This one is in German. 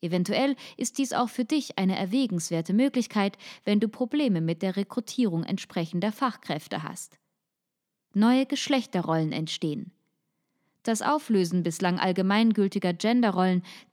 Eventuell ist dies auch für dich eine erwägenswerte Möglichkeit, wenn du Probleme mit der Rekrutierung entsprechender Fachkräfte hast. Neue Geschlechterrollen entstehen. Das Auflösen bislang allgemeingültiger Genderrollen